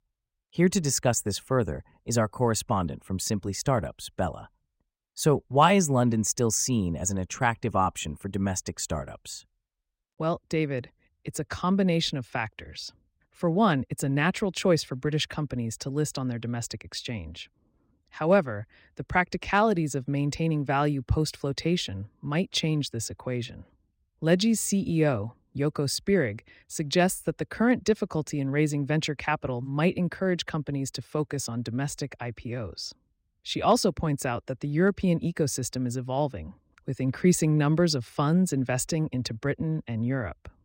Here to discuss this further is our correspondent from Simply Startups, Bella. So, why is London still seen as an attractive option for domestic startups? Well, David, it's a combination of factors. For one, it's a natural choice for British companies to list on their domestic exchange. However, the practicalities of maintaining value post flotation might change this equation. Leggy's CEO, Yoko Spirig suggests that the current difficulty in raising venture capital might encourage companies to focus on domestic IPOs. She also points out that the European ecosystem is evolving, with increasing numbers of funds investing into Britain and Europe.